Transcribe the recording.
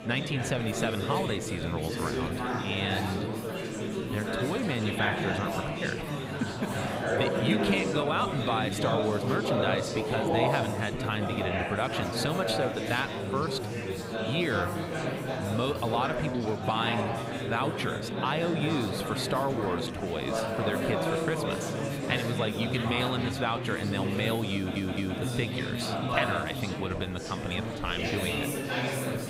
nineteen seventy seven holiday season rolls around and their toy manufacturers aren't prepared. that you can't go out and buy Star Wars merchandise because they haven't had time to get into production. So much so that that first year, mo- a lot of people were buying vouchers, IOUs for Star Wars toys for their kids for Christmas, and it was like you can mail in this voucher and they'll mail you the figures. Kenner, I think, would have been the company at the time doing it